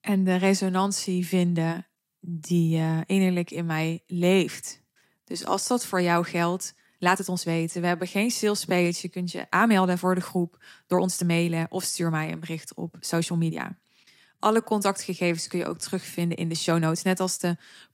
en de resonantie vinden die uh, innerlijk in mij leeft. Dus als dat voor jou geldt. Laat het ons weten. We hebben geen silospeeltje. Je kunt je aanmelden voor de groep door ons te mailen of stuur mij een bericht op social media. Alle contactgegevens kun je ook terugvinden in de show notes. Net als de